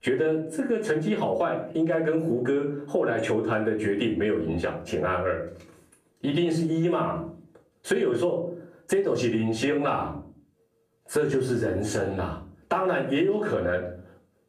觉得这个成绩好坏应该跟胡歌后来球坛的决定没有影响，请按二，一定是一嘛？所以有时候这都是零星啦，这就是人生啦。当然也有可能。